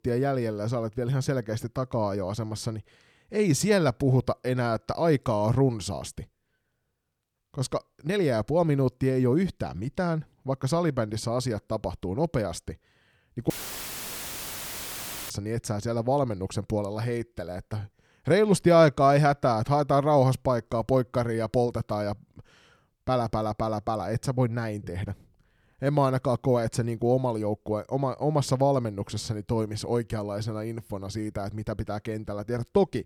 jäljellä ja sä olet vielä ihan selkeästi takaa jo asemassa, niin ei siellä puhuta enää, että aikaa on runsaasti. Koska neljä ja puoli minuuttia ei ole yhtään mitään, vaikka salibändissä asiat tapahtuu nopeasti, niin kun asemassa, niin et sä siellä valmennuksen puolella heittele, että reilusti aikaa ei hätää, että haetaan rauhaspaikkaa poikkariin ja poltetaan ja pälä, pälä, pälä, pälä. et sä voi näin tehdä en mä ainakaan koe, että se niinku joukkue, oma, omassa valmennuksessani toimisi oikeanlaisena infona siitä, että mitä pitää kentällä tehdä. Toki